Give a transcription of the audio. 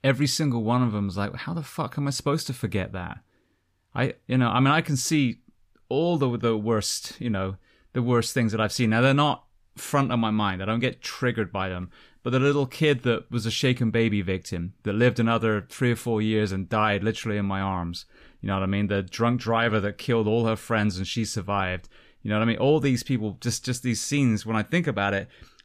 Every single one of them is like, well, how the fuck am I supposed to forget that? I, you know, I mean, I can see all the the worst, you know, the worst things that I've seen. Now they're not front of my mind; I don't get triggered by them. But the little kid that was a shaken baby victim that lived another three or four years and died literally in my arms. You know what I mean? The drunk driver that killed all her friends and she survived. You know what I mean? All these people, just just these scenes, when I think about it,